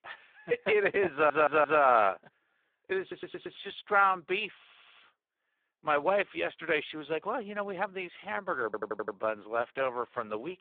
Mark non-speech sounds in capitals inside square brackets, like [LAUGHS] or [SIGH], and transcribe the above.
[LAUGHS] it is uh it is just ground beef. My wife yesterday, she was like, Well, you know, we have these hamburger buns left over from the